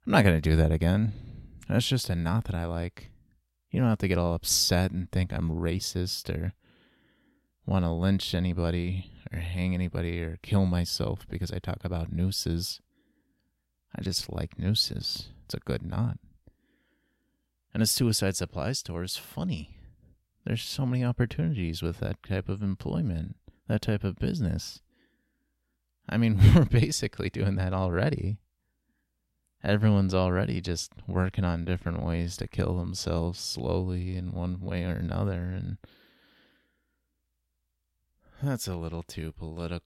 I'm not gonna do that again. That's just a knot that I like. You don't have to get all upset and think I'm racist or want to lynch anybody or hang anybody or kill myself because I talk about nooses. I just like nooses. It's a good knot. And a suicide supply store is funny. There's so many opportunities with that type of employment, that type of business. I mean, we're basically doing that already everyone's already just working on different ways to kill themselves slowly in one way or another and. that's a little too